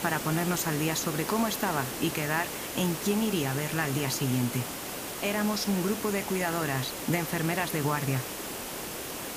para ponernos al día sobre cómo estaba y quedar en quién iría a verla al día siguiente. Éramos un grupo de cuidadoras, de enfermeras de guardia.